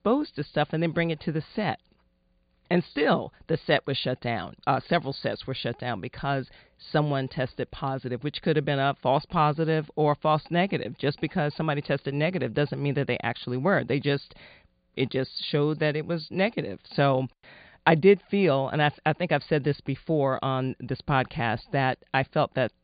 to stuff and then bring it to the set. And still, the set was shut down. Uh, several sets were shut down because someone tested positive, which could have been a false positive or a false negative. Just because somebody tested negative doesn't mean that they actually were. They just, it just showed that it was negative. So I did feel, and I, I think I've said this before on this podcast, that I felt that